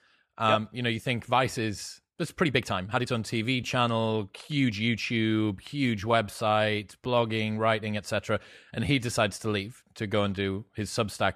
Um, yep. You know, you think Vice is it's pretty big time had its own tv channel huge youtube huge website blogging writing etc and he decides to leave to go and do his